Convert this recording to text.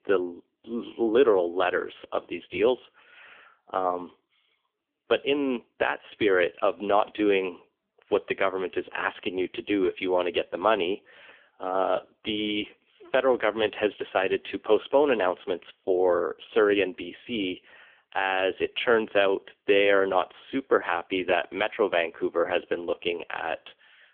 the l- literal letters of these deals. Um, but in that spirit of not doing what the government is asking you to do if you want to get the money, uh, the federal government has decided to postpone announcements for Surrey and BC. As it turns out, they're not super happy that Metro Vancouver has been looking at